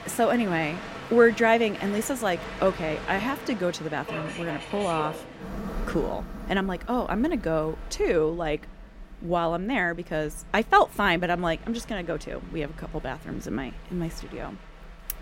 so anyway, we're driving and Lisa's like, "Okay, I have to go to the bathroom." We're going to pull off. Cool. And I'm like, "Oh, I'm going to go too, like while I'm there because I felt fine, but I'm like I'm just going to go too." We have a couple bathrooms in my in my studio.